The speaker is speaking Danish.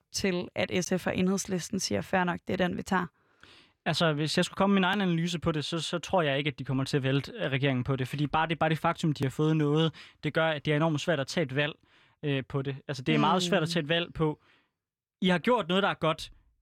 til, at SF og Enhedslisten siger før nok, det er den, vi tager. Altså, hvis jeg skulle komme med min egen analyse på det, så, så tror jeg ikke, at de kommer til at vælte regeringen på det. Fordi bare det, bare det faktum, de har fået noget, det gør, at det er enormt svært at tage et valg øh, på det. Altså, det er mm. meget svært at tage et valg på, I har gjort noget, der er godt,